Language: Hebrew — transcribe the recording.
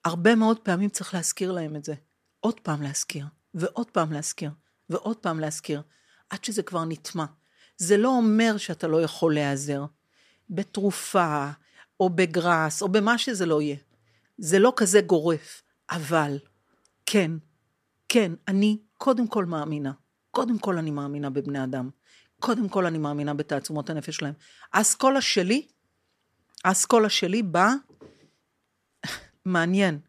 הרבה מאוד פעמים צריך להזכיר להם את זה. עוד פעם להזכיר, ועוד פעם להזכיר, ועוד פעם להזכיר, עד שזה כבר נטמע. זה לא אומר שאתה לא יכול להיעזר בתרופה, או בגראס, או במה שזה לא יהיה. זה לא כזה גורף. אבל, כן, כן, אני קודם כל מאמינה, קודם כל אני מאמינה בבני אדם, קודם כל אני מאמינה בתעצומות הנפש שלהם. האסכולה שלי, האסכולה שלי באה... מעניין,